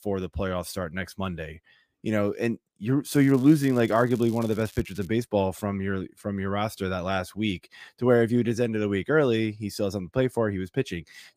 the playoffs start next monday you know, and you're so you're losing like arguably one of the best pitchers in baseball from your from your roster that last week to where if you just ended the week early, he still has something to play for, he was pitching.